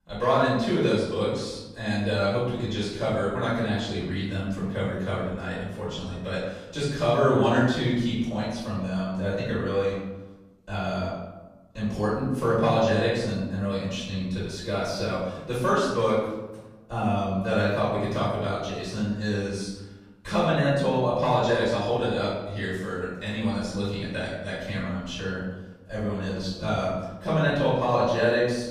I brought in two of those books and uh, hoped we could just cover. We're not going to actually read them from cover to cover tonight, unfortunately, but just cover one or two key points from them that I think are really uh, important for apologetics and, and really interesting to discuss. So the first book um, that I thought we could talk about, Jason, is Covenantal Apologetics. I'll hold it up here for anyone that's looking at that that camera. I'm sure everyone is um, Covenantal Apologetics.